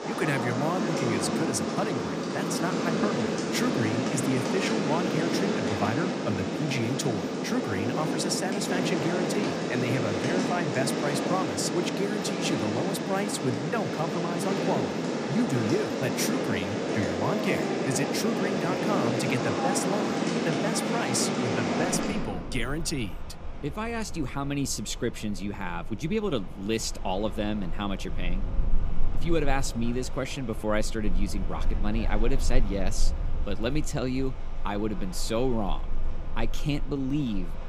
you can have your lawn looking as good as a putting green. That's not hyperbole. True Green is the official lawn care treatment provider of the PGA Tour. True green offers a satisfaction guarantee, and they have a verified best price promise, which guarantees you the lowest price with no compromise on quality. You do you. Let True Green do your lawn care. Visit TrueGreen.com to get the best lawn at the best price with the best people guaranteed. If I asked you how many subscriptions you have, would you be able to list all of them and how much you're paying? If you would have asked me this question before I started using Rocket Money, I would have said yes. But let me tell you, I would have been so wrong. I can't believe